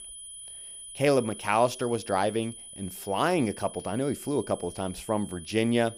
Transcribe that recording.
caleb mcallister was driving and flying a couple of, i know he flew a couple of times from virginia